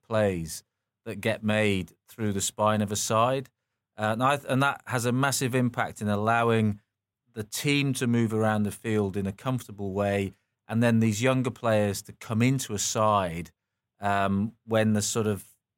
plays that get made through the spine of a side, uh, and, I, and that has a massive impact in allowing the team to move around the field in a comfortable way. And then these younger players to come into a side um, when the sort of